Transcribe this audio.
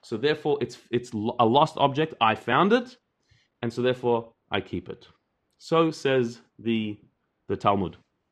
So therefore, it's, it's a lost object. I found it, and so therefore, I keep it so says the, the talmud.